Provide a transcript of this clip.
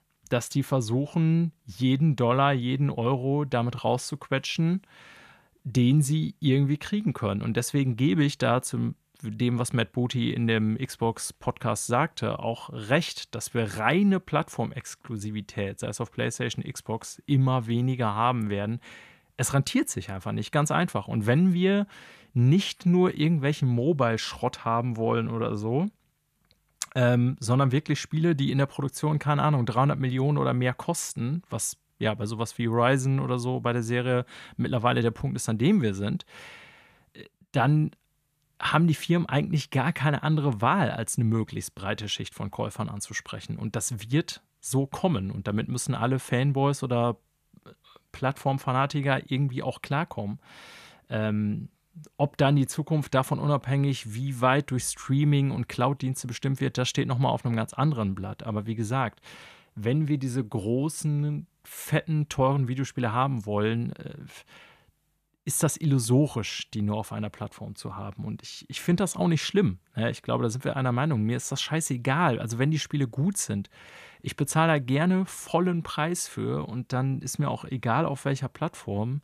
dass die versuchen, jeden Dollar, jeden Euro damit rauszuquetschen, den sie irgendwie kriegen können. Und deswegen gebe ich da zum dem, was Matt Booty in dem Xbox-Podcast sagte, auch recht, dass wir reine Plattformexklusivität, sei es auf PlayStation, Xbox, immer weniger haben werden. Es rentiert sich einfach nicht, ganz einfach. Und wenn wir nicht nur irgendwelchen Mobile-Schrott haben wollen oder so, ähm, sondern wirklich Spiele, die in der Produktion, keine Ahnung, 300 Millionen oder mehr kosten, was ja bei sowas wie Horizon oder so bei der Serie mittlerweile der Punkt ist, an dem wir sind, dann haben die Firmen eigentlich gar keine andere Wahl, als eine möglichst breite Schicht von Käufern anzusprechen. Und das wird so kommen. Und damit müssen alle Fanboys oder Plattformfanatiker irgendwie auch klarkommen. Ähm, Ob dann die Zukunft davon unabhängig, wie weit durch Streaming und Cloud-Dienste bestimmt wird, das steht noch mal auf einem ganz anderen Blatt. Aber wie gesagt, wenn wir diese großen, fetten, teuren Videospiele haben wollen, ist das illusorisch, die nur auf einer Plattform zu haben? Und ich, ich finde das auch nicht schlimm. Ja, ich glaube, da sind wir einer Meinung. Mir ist das scheißegal. Also wenn die Spiele gut sind, ich bezahle da gerne vollen Preis für und dann ist mir auch egal, auf welcher Plattform.